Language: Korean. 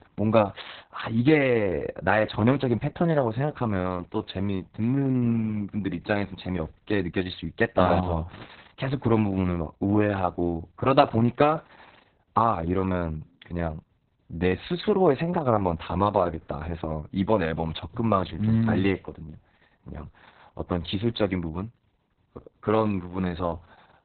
뭔가 아 이게 나의 전형적인 패턴이라고 생각하면 또 재미 듣는 분들 입장에서는 재미없게 느껴질 수 있겠다 와. 해서 계속 그런 부분을 막 우회하고 그러다 보니까 아 이러면 그냥 내 스스로의 생각을 한번 담아봐야겠다 해서 이번 앨범 접근 방식을 음. 좀 달리했거든요. 그냥 어떤 기술적인 부분 그런 부분에서